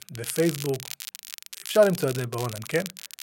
ופייסבוק, אפשר למצוא את זה בוונן, כן?